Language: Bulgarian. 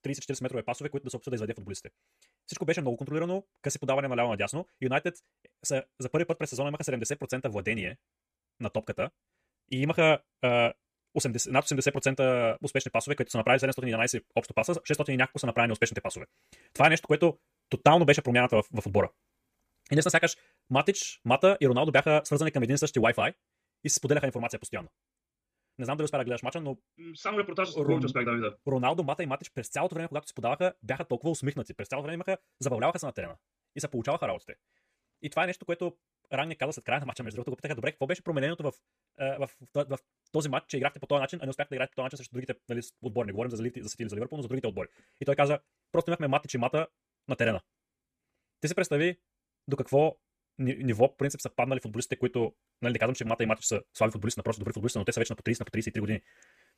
30-40 метрове пасове, които да се опитва да изведе футболистите. Всичко беше много контролирано, къси подаване на ляво на дясно. United са, за първи път през сезона имаха 70% владение на топката и имаха а, 80, над 80% успешни пасове, които са направили 711 общо паса, 600 и някакво са направени успешните пасове. Това е нещо, което тотално беше промяната в отбора. И днес насякаш Матич, Мата и Роналдо бяха свързани към един и същи Wi-Fi и се споделяха информация постоянно. Не знам дали успя да гледаш мача, но. Само репортажа с Ру... успях да видя. Да. Роналдо, Мата и Матич през цялото време, когато си подаваха, бяха толкова усмихнати. През цялото време имаха... забавляваха се на терена и се получаваха работите. И това е нещо, което Ранг не каза след края на мача. Между другото, го питаха, добре, какво беше промененото в в, в, в този матч, че играхте по този начин, а не успяхте да играете по този начин срещу другите нали, отбори. Не говорим за, за Ливти, за Сити или за Ливърпул, но за другите отбори. И той каза, просто имахме Матич и мата на терена. Ти се представи до какво ниво, принцип, са паднали футболистите, които Нали, не казвам, че Мата и Матич са слаби футболисти, напротив, добри футболисти, но те са вече на по 30, на по 33 години.